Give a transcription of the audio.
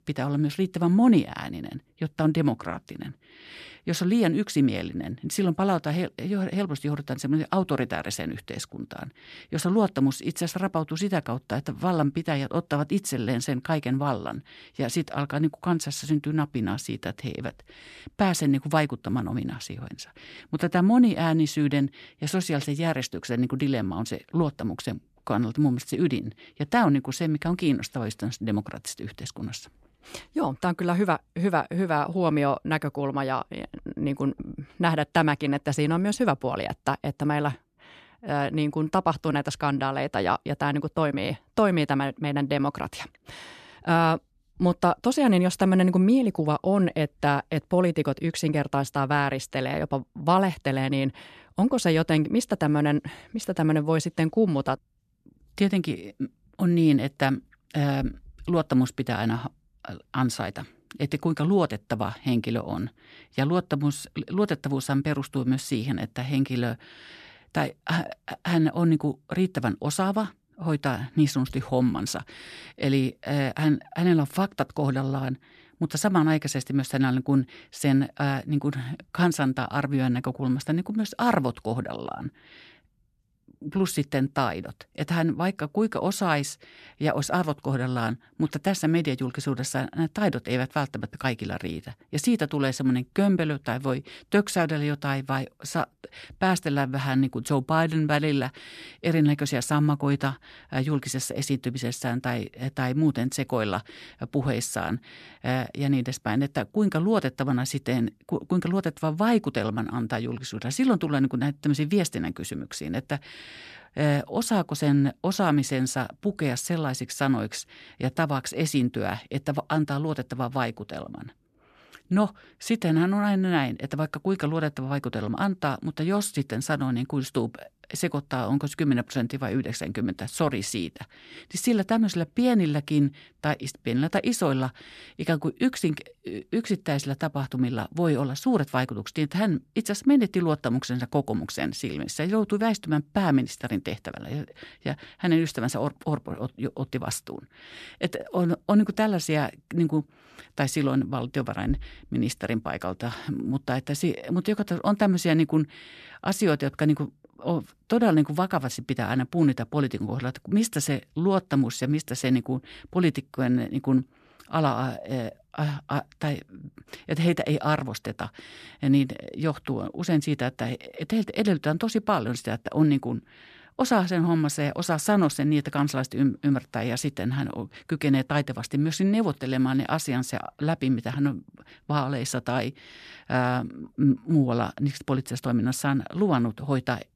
pitää olla myös riittävän moniääninen, jotta on demokraattinen. Jos on liian yksimielinen, niin silloin palautaa, helposti joudutaan sellaiseen autoritaariseen yhteiskuntaan. Jossa luottamus itse asiassa rapautuu sitä kautta, että vallanpitäjät ottavat itselleen sen kaiken vallan. Ja sitten alkaa niin kuin kansassa syntyä napinaa siitä, että he eivät pääse niin kuin vaikuttamaan omiin mutta tämä moniäänisyyden ja sosiaalisen järjestyksen niin kuin dilemma on se luottamuksen kannalta mun mm. mielestä se ydin. Ja tämä on niin kuin se, mikä on kiinnostava tässä demokraattisessa yhteiskunnassa. Joo, tämä on kyllä hyvä, hyvä, hyvä huomio, näkökulma ja niin kuin nähdä tämäkin, että siinä on myös hyvä puoli, että, että meillä niin kuin tapahtuu näitä skandaaleita ja, ja tämä niin kuin toimii, toimii tämä meidän demokratia. Ö- mutta tosiaan, niin jos tämmöinen niin mielikuva on, että, että poliitikot yksinkertaistaa, vääristelee jopa valehtelee, niin onko se jotenkin, mistä, mistä tämmöinen voi sitten kummuta? Tietenkin on niin, että luottamus pitää aina ansaita, että kuinka luotettava henkilö on. Ja on perustuu myös siihen, että henkilö, tai hän on niin kuin riittävän osaava hoitaa niin hommansa. Eli ää, hän, hänellä on faktat kohdallaan, mutta samanaikaisesti myös hänellä niin kansantaa sen niin kansanta-arvioinnin näkökulmasta niin kuin myös arvot kohdallaan. Plus sitten taidot. Että hän vaikka kuinka osaisi ja olisi arvot kohdallaan, mutta tässä mediajulkisuudessa nämä taidot eivät välttämättä kaikilla riitä. Ja siitä tulee semmoinen kömpely tai voi töksäydellä jotain vai sa- päästellään vähän niin kuin Joe Biden välillä erinäköisiä sammakoita julkisessa esiintymisessään tai, tai muuten sekoilla puheissaan ja niin edespäin. Että kuinka luotettavana sitten kuinka luotettavan vaikutelman antaa julkisuudessa. Silloin tulee niin kuin näitä tämmöisiä viestinnän kysymyksiin, että – Osaako sen osaamisensa pukea sellaisiksi sanoiksi ja tavaksi esiintyä, että antaa luotettavan vaikutelman? No, sittenhän on aina näin, että vaikka kuinka luotettava vaikutelma antaa, mutta jos sitten sanoo niin kuin cool sekoittaa, onko se 10 prosenttia vai 90, sorry siitä. Niin sillä tämmöisellä pienilläkin tai, pienillä tai isoilla ikään kuin yksink- yksittäisillä tapahtumilla voi olla suuret vaikutukset, niin, että hän itse asiassa menetti luottamuksensa kokomuksen silmissä ja joutui väistymään pääministerin tehtävällä ja, hänen ystävänsä Orpo or- otti vastuun. Et on, on niin tällaisia, niin kuin, tai silloin valtiovarainministerin paikalta, mutta, että, si- mutta on tämmöisiä niin asioita, jotka niin Todella niin kuin vakavasti pitää aina punnita poliitikon kohdalla, että mistä se luottamus ja mistä se niin poliitikkojen niin ala, ä, ä, ä, tai, että heitä ei arvosteta, niin johtuu usein siitä, että, että heiltä edellytetään tosi paljon sitä, että on niin – Osa sen hommassa ja osaa sanoa sen niin, että kansalaiset ymmärtää ja sitten hän kykenee taitevasti myös neuvottelemaan ne asiansa läpi, mitä hän on vaaleissa tai ä, muualla poliittisessa toiminnassa on luvannut hoitaa